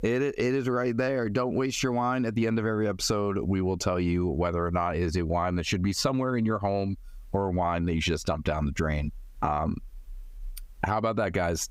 it, it it is right there don't waste your wine at the end of every episode we will tell you whether or not it is a wine that should be somewhere in your home or a wine that you should just dump down the drain um how about that guys